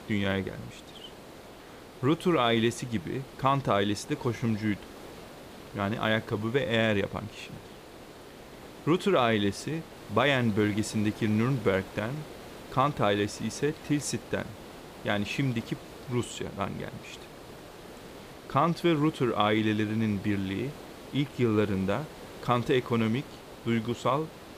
dünyaya gelmiştir. Ruther ailesi gibi Kant ailesi de koşumcuydu. Yani ayakkabı ve eğer yapan kişiler. Ruther ailesi Bayern bölgesindeki Nürnberg'den, Kant ailesi ise Tilsit'ten yani şimdiki Rusya'dan gelmişti. Kant ve Ruther ailelerinin birliği ilk yıllarında Kant'a ekonomik, duygusal